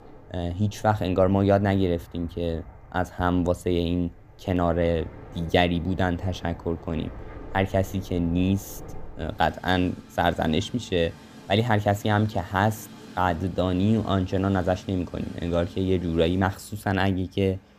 هیچ وقت انگار ما یاد نگرفتیم که از هم واسه این کنار دیگری بودن تشکر کنیم هر کسی که نیست قطعا سرزنش میشه ولی هر کسی هم که هست قدردانی و آنچنان ازش نمی کنیم. انگار که یه جورایی مخصوصا اگه